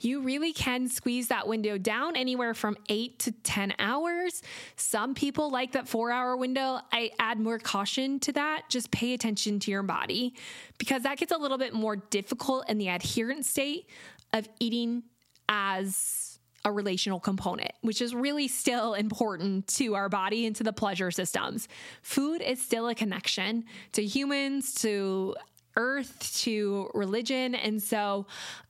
you really can squeeze that window down anywhere from eight to ten hours some people like that four hour window i add more caution to that just pay attention to your body because that gets a little bit more difficult in the adherent state of eating as a relational component which is really still important to our body and to the pleasure systems food is still a connection to humans to Earth to religion, and so